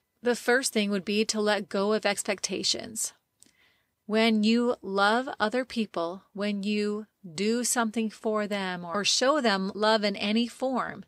the first thing would be to let go of expectations. When you love other people, when you do something for them or show them love in any form,